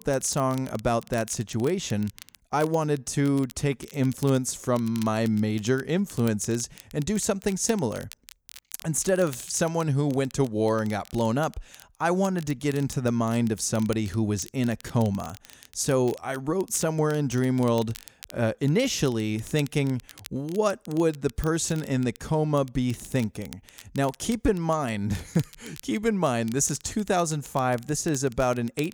that song about that situation. I wanted to take influence from my major influences and do something similar instead of someone who went to war and got blown up. I wanted to get into the mind of somebody who was in a coma. So I wrote somewhere in DreamWorld uh, initially thinking. What would the person in the coma be thinking? Now, keep in mind, keep in mind, this is 2005. This is about an